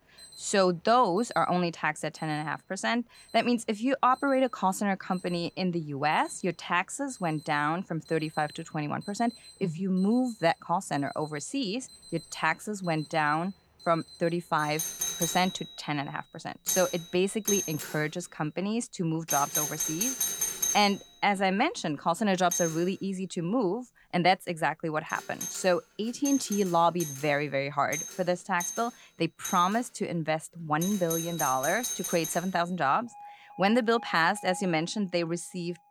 So, those are only taxed at 10.5%. That means if you operate a call center company in the US, your taxes went down from 35 to 21%. If you move that call center overseas, your taxes went down. From thirty-five percent to ten and a half percent, so it basically encourages companies to move jobs overseas. And as I mentioned, call center jobs are really easy to move, and that's exactly what happened. So AT and T lobbied very, very hard for this tax bill. They promised to invest one billion dollars to create seven thousand jobs. When the bill passed, as you mentioned, they received